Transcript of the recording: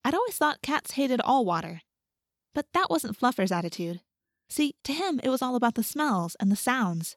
I'd always thought cats hated all water. But that wasn't Fluffer's attitude. See, to him, it was all about the smells and the sounds.